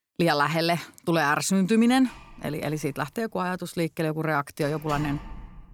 liian lähelle, tulee ärsyntyminen. Eli, eli siitä lähtee joku ajatus liikkeelle, joku reaktio, jokulainen